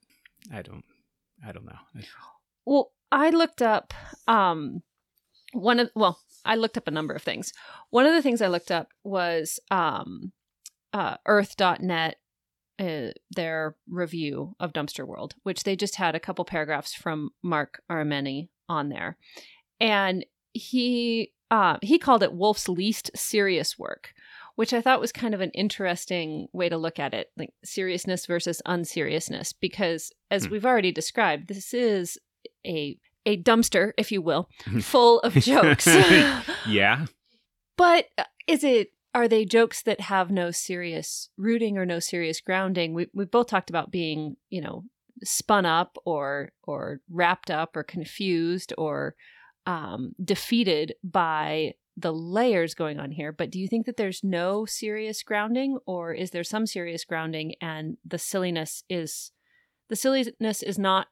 I, I don't. I don't know. Well, I looked up um one of well, I looked up a number of things. One of the things I looked up was um uh, earth.net uh, their review of Dumpster World, which they just had a couple paragraphs from Mark Armeni on there. And he uh he called it Wolf's least serious work which i thought was kind of an interesting way to look at it like seriousness versus unseriousness because as mm. we've already described this is a a dumpster if you will full of jokes yeah but is it are they jokes that have no serious rooting or no serious grounding we, we've both talked about being you know spun up or or wrapped up or confused or um defeated by the layers going on here but do you think that there's no serious grounding or is there some serious grounding and the silliness is the silliness is not